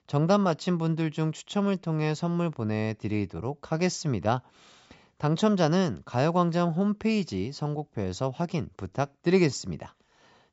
정답 맞힌 분들 중 추첨을 통해 선물 보내드리도록 하겠습니다. 당첨자는 가요광장 홈페이지 선곡표에서 확인 부탁드리겠습니다.